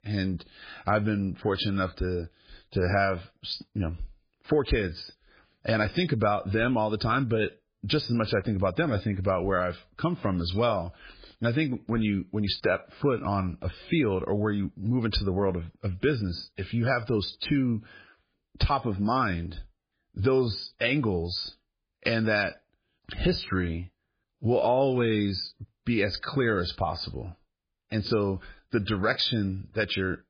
And I've been fortunate enough to to have you know four kids, and I think about them all the time. But just as much as I think about them, I think about where I've come from as well. And I think when you, when you step foot on a field or where you move into the world of, of business, if you have those two top of mind, those angles and that history will always be as clear as possible. And so the direction that you're